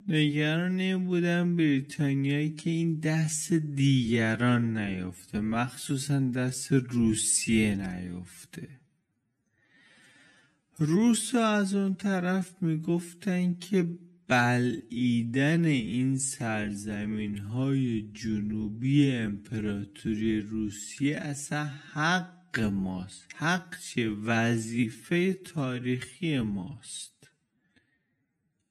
نگران این بودن بریتانیایی که این دست دیگران نیفته مخصوصا دست روسیه نیفته روس از اون طرف میگفتن که بلعیدن این سرزمین های جنوبی امپراتوری روسیه اصلا حق ماست حق وظیفه تاریخی ماست